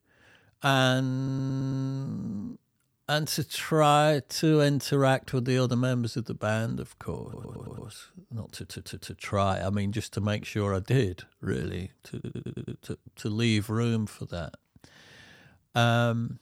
And and to try to interact with the other members of the band, of course. Not to try, I mean, just to make sure I did, really, to, to, to leave room for that. Um,